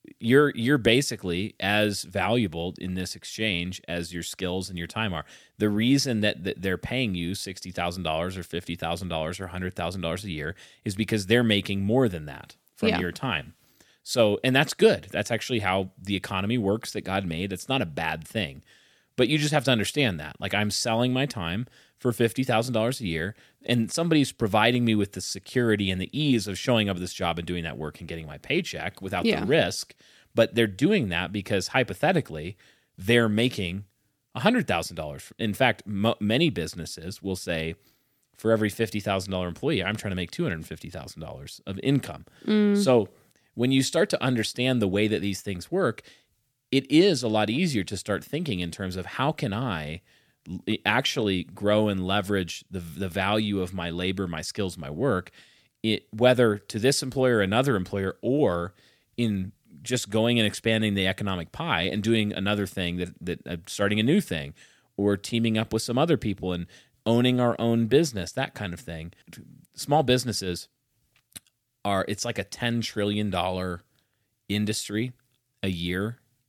you're you're basically as valuable in this exchange as your skills and your time are the reason that they're paying you $60000 or $50000 or $100000 a year is because they're making more than that from yeah. your time so and that's good that's actually how the economy works that god made it's not a bad thing but you just have to understand that like i'm selling my time for $50,000 a year and somebody's providing me with the security and the ease of showing up at this job and doing that work and getting my paycheck without yeah. the risk but they're doing that because hypothetically they're making $100,000 in fact m- many businesses will say for every fifty thousand dollar employee, I'm trying to make two hundred fifty thousand dollars of income. Mm. So, when you start to understand the way that these things work, it is a lot easier to start thinking in terms of how can I actually grow and leverage the the value of my labor, my skills, my work, it, whether to this employer, or another employer, or in just going and expanding the economic pie and doing another thing that that uh, starting a new thing, or teaming up with some other people and owning our own business that kind of thing small businesses are it's like a 10 trillion dollar industry a year